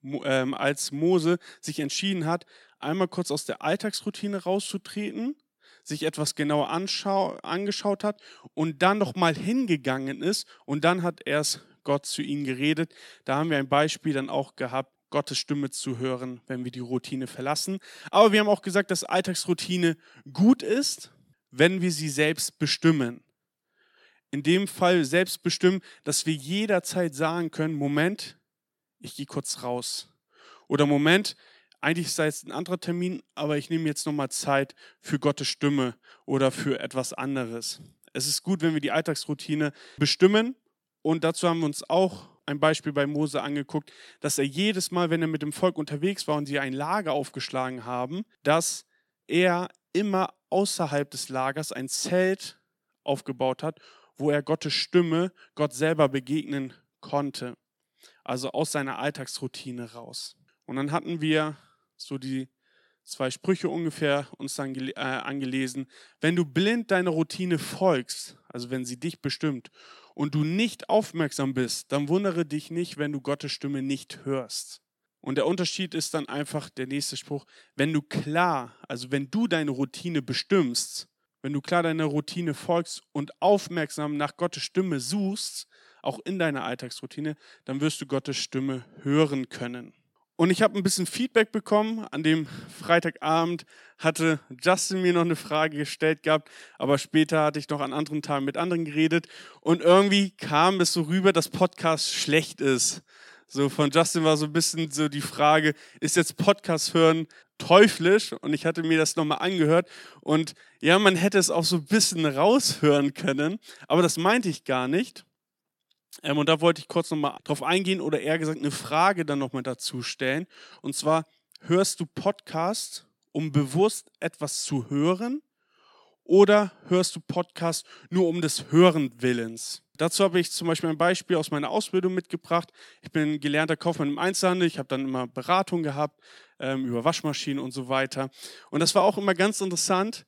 ähm, als Mose sich entschieden hat, einmal kurz aus der Alltagsroutine rauszutreten, sich etwas genauer anschau- angeschaut hat und dann noch mal hingegangen ist und dann hat erst Gott zu ihnen geredet. Da haben wir ein Beispiel dann auch gehabt, Gottes Stimme zu hören, wenn wir die Routine verlassen. Aber wir haben auch gesagt, dass Alltagsroutine gut ist, wenn wir sie selbst bestimmen. In dem Fall selbst bestimmen, dass wir jederzeit sagen können, Moment, ich gehe kurz raus. Oder Moment, eigentlich sei es ein anderer Termin, aber ich nehme jetzt nochmal Zeit für Gottes Stimme oder für etwas anderes. Es ist gut, wenn wir die Alltagsroutine bestimmen. Und dazu haben wir uns auch ein Beispiel bei Mose angeguckt, dass er jedes Mal, wenn er mit dem Volk unterwegs war und sie ein Lager aufgeschlagen haben, dass er immer außerhalb des Lagers ein Zelt aufgebaut hat, wo er Gottes Stimme, Gott selber begegnen konnte. Also aus seiner Alltagsroutine raus. Und dann hatten wir... So die zwei Sprüche ungefähr uns dann ange- äh, angelesen. Wenn du blind deine Routine folgst, also wenn sie dich bestimmt, und du nicht aufmerksam bist, dann wundere dich nicht, wenn du Gottes Stimme nicht hörst. Und der Unterschied ist dann einfach der nächste Spruch. Wenn du klar, also wenn du deine Routine bestimmst, wenn du klar deine Routine folgst und aufmerksam nach Gottes Stimme suchst, auch in deiner Alltagsroutine, dann wirst du Gottes Stimme hören können. Und ich habe ein bisschen Feedback bekommen. An dem Freitagabend hatte Justin mir noch eine Frage gestellt gehabt, aber später hatte ich noch an anderen Tagen mit anderen geredet und irgendwie kam es so rüber, dass Podcast schlecht ist. So von Justin war so ein bisschen so die Frage: Ist jetzt Podcast hören teuflisch? Und ich hatte mir das noch mal angehört und ja, man hätte es auch so ein bisschen raushören können, aber das meinte ich gar nicht. Und da wollte ich kurz noch mal darauf eingehen oder eher gesagt eine Frage dann noch mal dazu stellen Und zwar Hörst du Podcast, um bewusst etwas zu hören? Oder hörst du Podcast nur um des hören Willens? Dazu habe ich zum Beispiel ein Beispiel aus meiner Ausbildung mitgebracht. Ich bin gelernter Kaufmann im Einzelhandel. Ich habe dann immer Beratung gehabt über Waschmaschinen und so weiter. Und das war auch immer ganz interessant.